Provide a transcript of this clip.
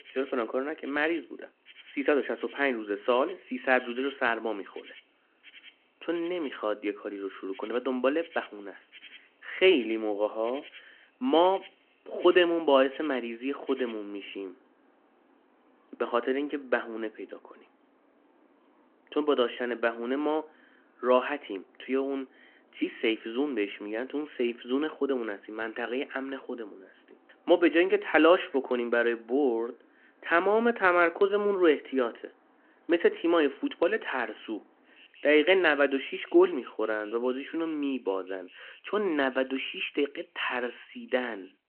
چرا فلان کارو که مریض بودم 365 روز سال 300 روزه رو سرما میخوره چون نمیخواد یه کاری رو شروع کنه و دنبال بهونه است خیلی موقع ها ما خودمون باعث مریضی خودمون میشیم به خاطر اینکه بهونه پیدا کنیم چون با داشتن بهونه ما راحتیم توی اون چی سیف زون بهش میگن تو اون سیف زون خودمون هستیم منطقه امن خودمون هستیم ما به جای اینکه تلاش بکنیم برای برد تمام تمرکزمون رو احتیاطه مثل تیمای فوتبال ترسو دقیقه 96 گل میخورن و بازیشون رو میبازن چون 96 دقیقه ترسیدن